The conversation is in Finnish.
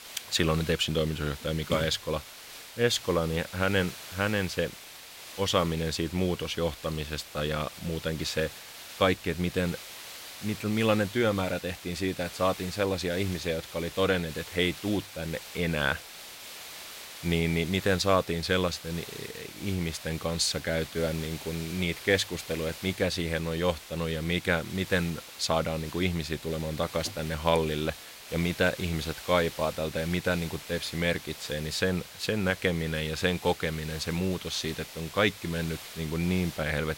silloin Tepsin toimitusjohtaja Mika Eskola, Eskola niin hänen, hänen se osaaminen siitä muutosjohtamisesta ja muutenkin se kaikki, että miten, mit, millainen työmäärä tehtiin siitä, että saatiin sellaisia ihmisiä, jotka oli todenneet, että hei, he tuu tänne enää, niin, niin Miten saatiin sellaisten ihmisten kanssa käytyä niin kun niitä keskusteluja, että mikä siihen on johtanut ja mikä, miten saadaan niin ihmisiä tulemaan takaisin tänne hallille ja mitä ihmiset kaipaa tältä ja mitä niin Tepsi merkitsee, niin sen, sen näkeminen ja sen kokeminen, se muutos siitä, että on kaikki mennyt niin, kun niin päin